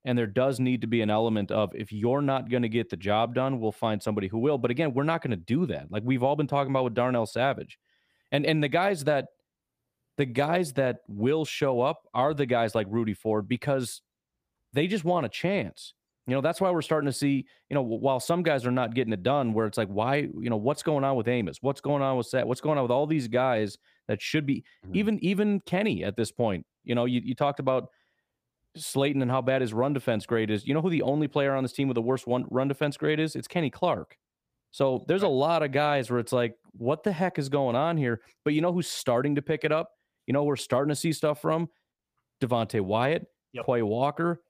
and there does need to be an element of if you're not going to get the job done we'll find somebody who will but again we're not going to do that like we've all been talking about with darnell savage and, and the guys that the guys that will show up are the guys like Rudy Ford because they just want a chance. You know, that's why we're starting to see, you know, while some guys are not getting it done, where it's like, why, you know, what's going on with Amos? What's going on with Seth? What's going on with all these guys that should be mm-hmm. even even Kenny at this point? You know, you, you talked about Slayton and how bad his run defense grade is. You know who the only player on this team with the worst run defense grade is? It's Kenny Clark. So there's a lot of guys where it's like, what the heck is going on here? But you know who's starting to pick it up? You know we're starting to see stuff from Devonte Wyatt, Quay yep. Walker,